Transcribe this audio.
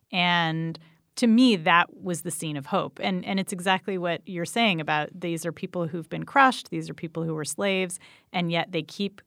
And to me, that was the scene of hope. And, and it's exactly what you're saying about these are people who've been crushed, these are people who were slaves, and yet they keep